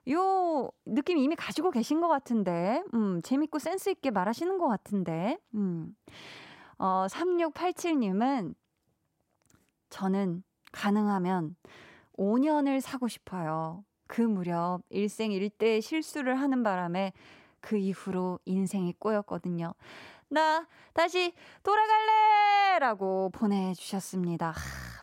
요 느낌 이미 가지고 계신 것 같은데, 음 재밌고 센스 있게 말하시는 것 같은데, 음 어, 3687님은 저는 가능하면 5년을 사고 싶어요. 그 무렵 일생일대의 실수를 하는 바람에 그 이후로 인생이 꼬였거든요 나 다시 돌아갈래라고 보내주셨습니다